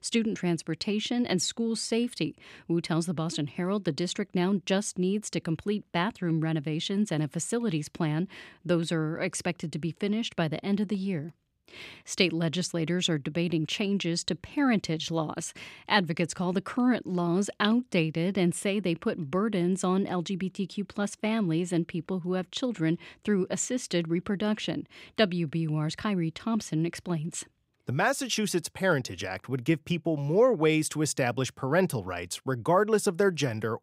student transportation, and school safety. Wu tells the Boston Herald the district now just needs to complete bathroom renovations and a facilities plan. Those are expected to be finished by the end of the year. State legislators are debating changes to parentage laws. Advocates call the current laws outdated and say they put burdens on LGBTQ plus families and people who have children through assisted reproduction. WBUR's Kyrie Thompson explains. The Massachusetts Parentage Act would give people more ways to establish parental rights regardless of their gender